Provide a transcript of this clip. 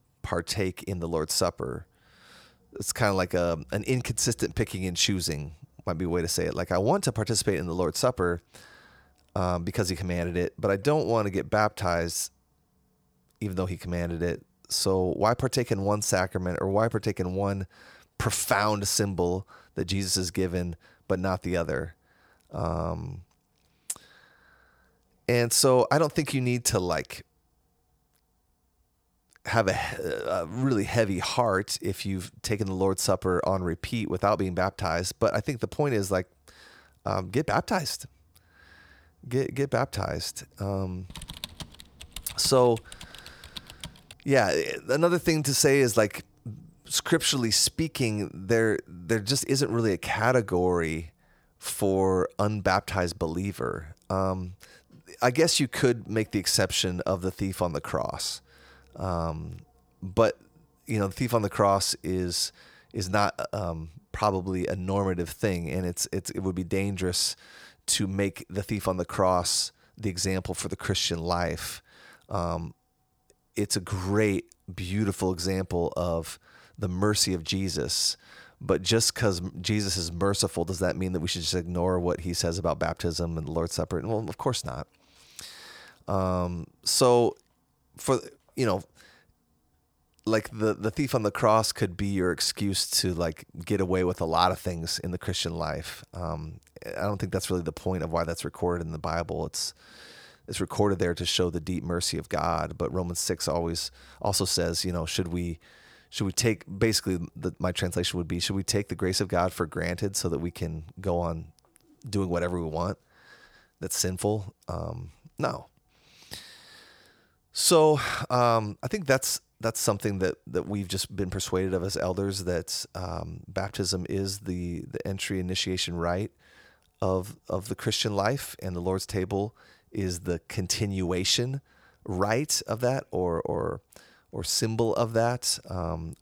partake in the Lord's Supper? It's kind of like a, an inconsistent picking and choosing, might be a way to say it. Like, I want to participate in the Lord's Supper um, because he commanded it, but I don't want to get baptized even though he commanded it. So why partake in one sacrament or why partake in one profound symbol that Jesus has given but not the other um and so i don't think you need to like have a, a really heavy heart if you've taken the lord's supper on repeat without being baptized but i think the point is like um get baptized get get baptized um so yeah. Another thing to say is like scripturally speaking, there, there just isn't really a category for unbaptized believer. Um, I guess you could make the exception of the thief on the cross. Um, but you know, the thief on the cross is, is not, um, probably a normative thing and it's, it's it would be dangerous to make the thief on the cross, the example for the Christian life. Um, it's a great beautiful example of the mercy of Jesus but just cuz Jesus is merciful does that mean that we should just ignore what he says about baptism and the lord's supper well of course not um so for you know like the, the thief on the cross could be your excuse to like get away with a lot of things in the christian life um i don't think that's really the point of why that's recorded in the bible it's it's recorded there to show the deep mercy of God, but Romans six always also says, you know, should we, should we take basically the, my translation would be, should we take the grace of God for granted so that we can go on doing whatever we want that's sinful? Um, no. So um, I think that's that's something that, that we've just been persuaded of as elders that um, baptism is the the entry initiation rite of of the Christian life and the Lord's table. Is the continuation right of that or or or symbol of that? Um,